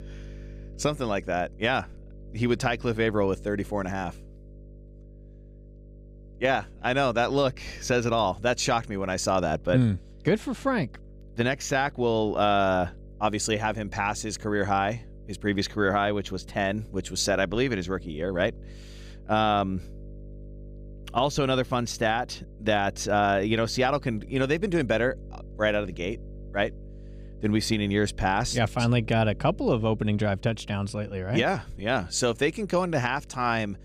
Something like that. Yeah. He would tie Cliff Averill with 34.5. Yeah. I know. That look says it all. That shocked me when I saw that, but mm. good for Frank. The next sack will uh, obviously have him pass his career high, his previous career high, which was 10, which was set, I believe, in his rookie year, right? Um, also another fun stat that uh, you know Seattle can you know they've been doing better right out of the gate right than we've seen in years past. Yeah, finally got a couple of opening drive touchdowns lately, right? Yeah, yeah. So if they can go into halftime